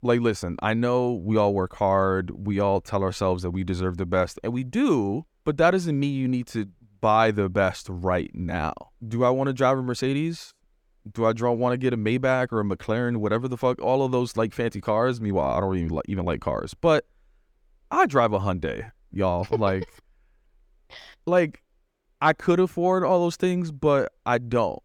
like, listen. I know we all work hard. We all tell ourselves that we deserve the best, and we do. But that doesn't mean you need to buy the best right now. Do I want to drive a Mercedes? Do I draw, want to get a Maybach or a McLaren? Whatever the fuck, all of those like fancy cars. Meanwhile, I don't even like, even like cars. But I drive a Hyundai, y'all. Like, like, I could afford all those things, but I don't.